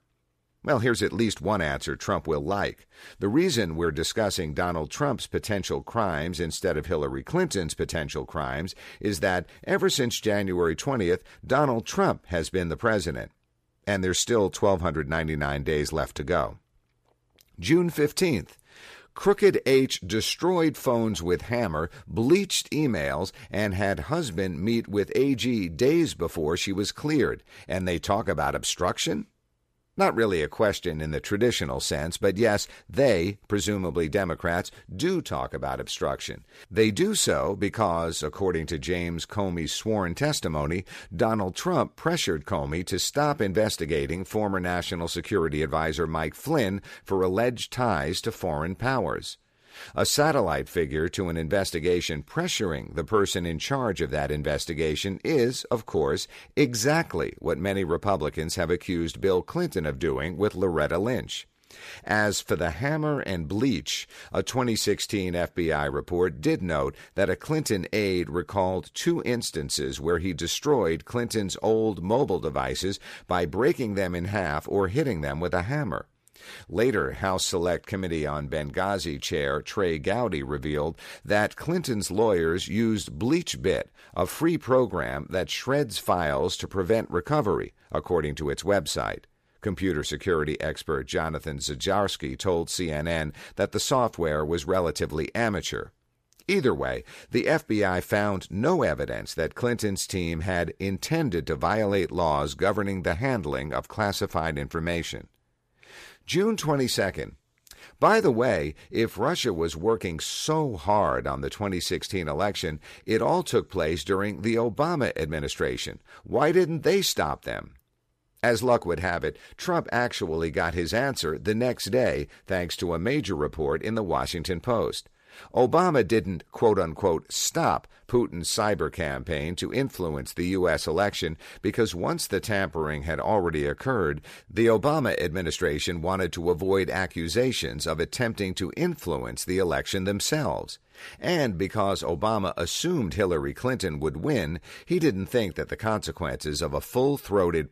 Well, here's at least one answer Trump will like. The reason we're discussing Donald Trump's potential crimes instead of Hillary Clinton's potential crimes is that ever since January 20th, Donald Trump has been the president. And there's still 1,299 days left to go. June 15th. Crooked H destroyed phones with hammer, bleached emails, and had husband meet with AG days before she was cleared. And they talk about obstruction? Not really a question in the traditional sense, but yes, they presumably democrats do talk about obstruction. They do so because, according to James Comey's sworn testimony, Donald Trump pressured Comey to stop investigating former national security adviser Mike Flynn for alleged ties to foreign powers. A satellite figure to an investigation pressuring the person in charge of that investigation is, of course, exactly what many Republicans have accused Bill Clinton of doing with Loretta Lynch. As for the hammer and bleach, a 2016 FBI report did note that a Clinton aide recalled two instances where he destroyed Clinton's old mobile devices by breaking them in half or hitting them with a hammer. Later, House Select Committee on Benghazi Chair Trey Gowdy revealed that Clinton's lawyers used BleachBit, a free program that shreds files to prevent recovery, according to its website. Computer security expert Jonathan Zajarski told CNN that the software was relatively amateur. Either way, the FBI found no evidence that Clinton's team had intended to violate laws governing the handling of classified information. June 22nd. By the way, if Russia was working so hard on the 2016 election, it all took place during the Obama administration. Why didn't they stop them? As luck would have it, Trump actually got his answer the next day, thanks to a major report in the Washington Post. Obama didn't quote unquote stop Putin's cyber campaign to influence the U.S. election because once the tampering had already occurred, the Obama administration wanted to avoid accusations of attempting to influence the election themselves. And because Obama assumed Hillary Clinton would win, he didn't think that the consequences of a full throated